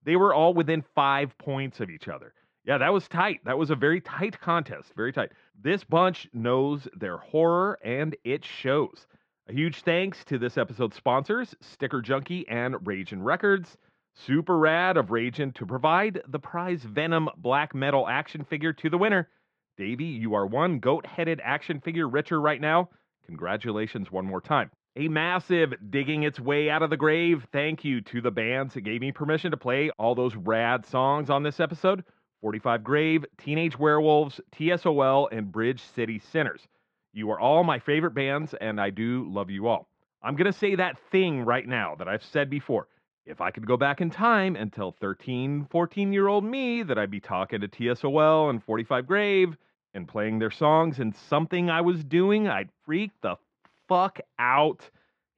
They were all within five points of each other. Yeah, that was tight. That was a very tight contest. Very tight. This bunch knows their horror and it shows. A huge thanks to this episode's sponsors, Sticker Junkie and Raging Records, Super Rad of Raging, to provide the prize Venom black metal action figure to the winner. Davey, you are one goat headed action figure richer right now. Congratulations one more time. A massive digging its way out of the grave thank you to the bands that gave me permission to play all those rad songs on this episode. 45 Grave, Teenage Werewolves, TSOL, and Bridge City Sinners. You are all my favorite bands, and I do love you all. I'm going to say that thing right now that I've said before. If I could go back in time and tell 13, 14-year-old me that I'd be talking to TSOL and 45 Grave and playing their songs and something i was doing i'd freak the fuck out